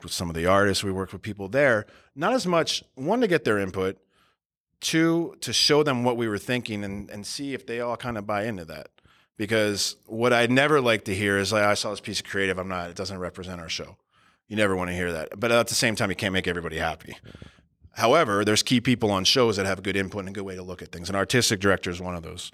with some of the artists, we worked with people there, not as much, one, to get their input, two, to show them what we were thinking and, and see if they all kind of buy into that because what i'd never like to hear is like i saw this piece of creative i'm not it doesn't represent our show you never want to hear that but at the same time you can't make everybody happy yeah. however there's key people on shows that have good input and a good way to look at things an artistic director is one of those